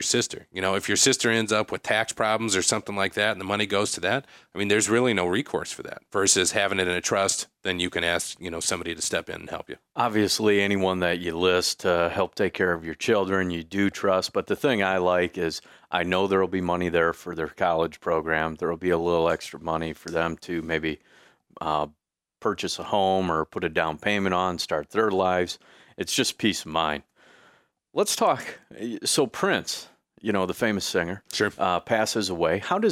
sister. You know, if your sister ends up with tax problems or something like that, and the money goes to that, I mean, there's really no recourse for that. Versus having it in a trust, then you can ask, you know, somebody to step in and help you. Obviously, anyone that you list to help take care of your children, you do trust. But the thing I like is I know there will be money there for their college program. There will be a little extra money for them to maybe uh, purchase a home or put a down payment on, start their lives. It's just peace of mind. Let's talk. So, Prince, you know, the famous singer, sure. uh, passes away. How